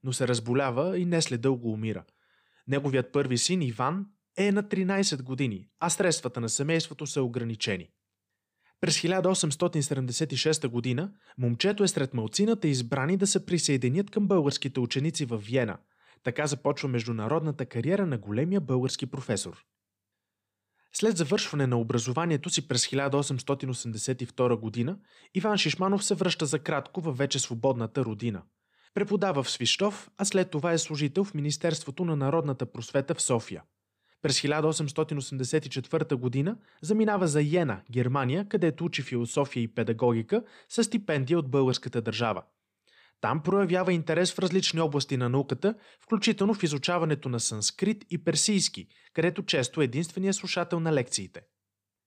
но се разболява и не след дълго умира. Неговият първи син Иван е на 13 години, а средствата на семейството са ограничени. През 1876 г. момчето е сред малцината избрани да се присъединят към българските ученици в Виена. Така започва международната кариера на големия български професор. След завършване на образованието си през 1882 г. Иван Шишманов се връща за кратко във вече свободната родина. Преподава в Свищов, а след това е служител в Министерството на народната просвета в София. През 1884 г. заминава за Йена, Германия, където учи философия и педагогика със стипендия от българската държава. Там проявява интерес в различни области на науката, включително в изучаването на санскрит и персийски, където често е единственият слушател на лекциите.